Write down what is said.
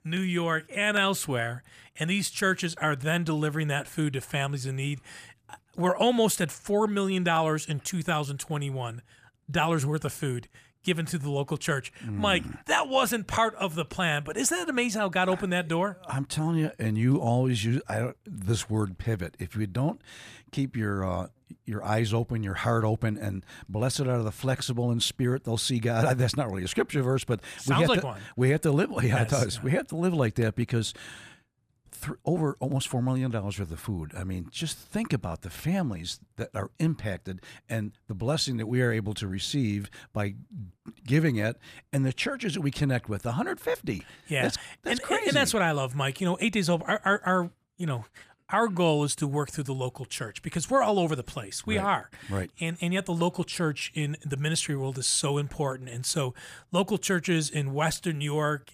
New York, and elsewhere. And these churches are then delivering that food to families in need. We're almost at four million dollars in 2021 dollars worth of food given to the local church. Mike, mm. that wasn't part of the plan, but isn't it amazing how God opened I, that door? I'm telling you, and you always use I, this word pivot. If you don't keep your uh, your eyes open, your heart open, and bless it out of the flexible in spirit, they'll see God. I, that's not really a scripture verse, but... Sounds like We have to live like that because... Th- over almost $4 million worth of food. I mean, just think about the families that are impacted and the blessing that we are able to receive by giving it and the churches that we connect with. 150. Yeah, that's, that's and, crazy. And, and that's what I love, Mike. You know, eight days old, our, our, our you know, our goal is to work through the local church because we're all over the place we right. are right? and and yet the local church in the ministry world is so important and so local churches in western new york uh,